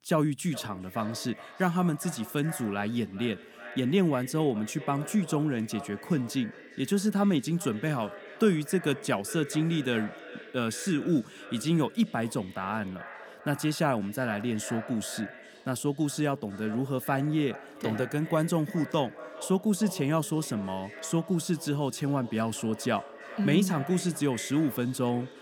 教育剧场的方式。让他们自己分组来演练，演练完之后，我们去帮剧中人解决困境，也就是他们已经准备好对于这个角色经历的。呃，事物已经有一百种答案了。那接下来我们再来练说故事。那说故事要懂得如何翻页，懂得跟观众互动。说故事前要说什么？说故事之后千万不要说教。嗯、每一场故事只有十五分钟